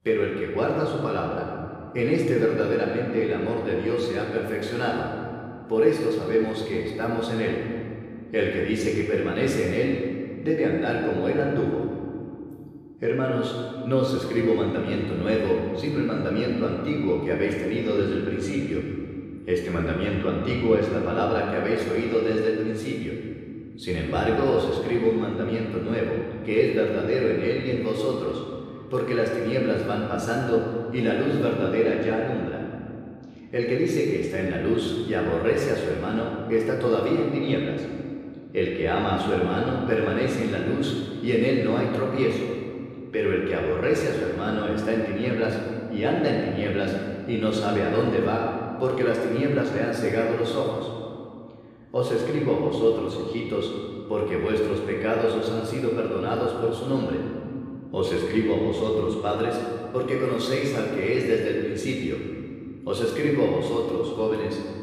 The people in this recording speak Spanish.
Pero el que guarda su palabra, en este verdaderamente el amor de Dios se ha perfeccionado. Por esto sabemos que estamos en Él. El que dice que permanece en Él, debe andar como Él anduvo. Hermanos, no os escribo mandamiento nuevo, sino el mandamiento antiguo que habéis tenido desde el principio. Este mandamiento antiguo es la palabra que habéis oído desde el principio. Sin embargo, os escribo un mandamiento nuevo, que es verdadero en Él y en vosotros porque las tinieblas van pasando y la luz verdadera ya alumbra. El que dice que está en la luz y aborrece a su hermano, está todavía en tinieblas. El que ama a su hermano permanece en la luz y en él no hay tropiezo. Pero el que aborrece a su hermano está en tinieblas y anda en tinieblas y no sabe a dónde va porque las tinieblas le han cegado los ojos. Os escribo a vosotros, hijitos, porque vuestros pecados os han sido perdonados por su nombre. Os escribo a vosotros, padres, porque conocéis al que es desde el principio. Os escribo a vosotros, jóvenes,